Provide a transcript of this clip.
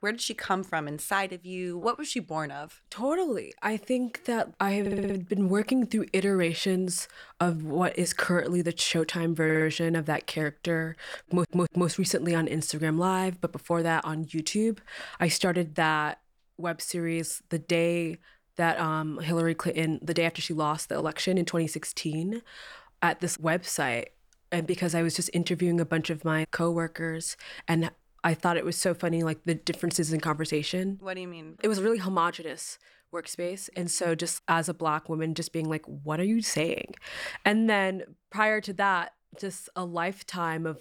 did she come from inside of you what was she born of totally i think that i have been working through iterations of what is currently the showtime version of that character most recently on instagram live but before that on youtube i started that web series the day that um, hillary clinton the day after she lost the election in 2016 at this website, and because I was just interviewing a bunch of my coworkers, and I thought it was so funny like the differences in conversation. What do you mean? It was a really homogenous workspace. And so, just as a Black woman, just being like, what are you saying? And then prior to that, just a lifetime of